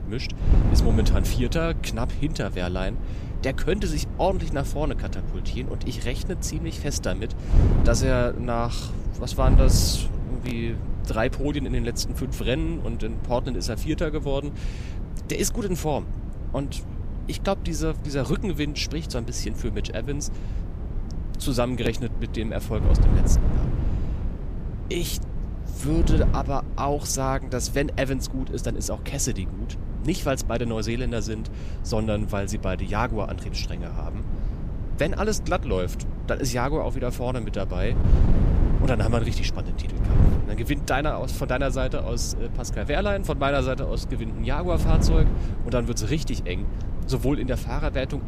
ist momentan Vierter, knapp hinter Wehrlein, der könnte sich ordentlich nach vorne katapultieren und ich rechne ziemlich fest damit, dass er nach, was waren das, irgendwie drei Podien in den letzten fünf Rennen und in Portland ist er vierter geworden. Der ist gut in Form und ich glaube, dieser, dieser Rückenwind spricht so ein bisschen für Mitch Evans, zusammengerechnet mit dem Erfolg aus dem letzten Jahr. Ich würde aber auch sagen, dass wenn Evans gut ist, dann ist auch Cassidy gut. Nicht, weil es beide Neuseeländer sind, sondern weil sie beide Jaguar-antriebsstränge haben. Wenn alles glatt läuft, dann ist Jaguar auch wieder vorne mit dabei. Und dann haben wir einen richtig spannenden Titelkampf. Und dann gewinnt deiner aus von deiner Seite aus Pascal Wehrlein, von meiner Seite aus gewinnt ein Jaguar-Fahrzeug. Und dann wird es richtig eng. Sowohl in der Fahrerwertung